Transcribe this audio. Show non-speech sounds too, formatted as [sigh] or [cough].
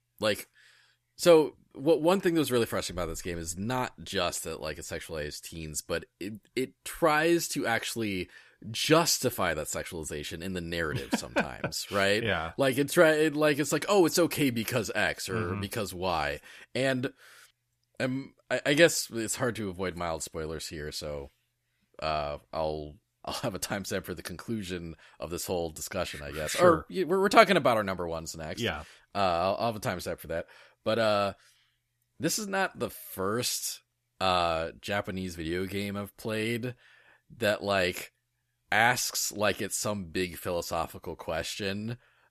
like so what, one thing that was really frustrating about this game is not just that like it sexualized teens but it it tries to actually justify that sexualization in the narrative sometimes [laughs] right yeah. like it's right, it, like it's like oh it's okay because x or mm-hmm. because y and, and I, I guess it's hard to avoid mild spoilers here so uh, i'll i'll have a time stamp for the conclusion of this whole discussion i guess sure. or yeah, we're, we're talking about our number 1s next yeah uh, I'll, I'll have a time timestamp for that, but uh, this is not the first uh Japanese video game I've played that like asks like it's some big philosophical question,